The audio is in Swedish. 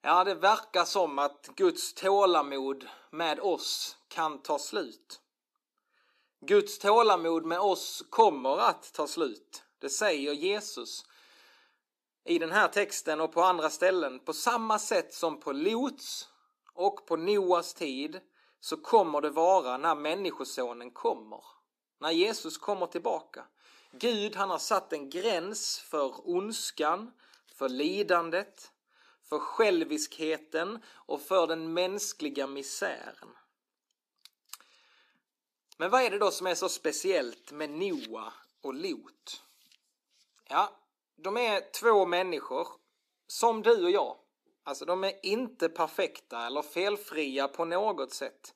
Ja, det verkar som att Guds tålamod med oss kan ta slut. Guds tålamod med oss kommer att ta slut. Det säger Jesus i den här texten och på andra ställen. På samma sätt som på Lots och på Noas tid så kommer det vara när människosonen kommer. När Jesus kommer tillbaka. Gud han har satt en gräns för onskan, för lidandet, för själviskheten och för den mänskliga misären. Men vad är det då som är så speciellt med Noa och Lot? Ja, de är två människor, som du och jag. Alltså, de är inte perfekta eller felfria på något sätt.